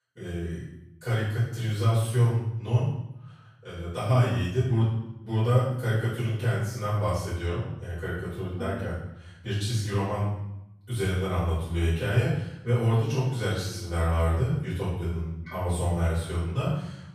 e, karikatürizasyonu e, daha iyiydi. Bur- burada karikatürün kendisinden bahsediyorum. Yani karikatür derken bir çizgi roman. Üzerinden anlatılıyor hikaye. Ve orada çok güzel çizimler vardı. Utopia'nın Amazon versiyonunda.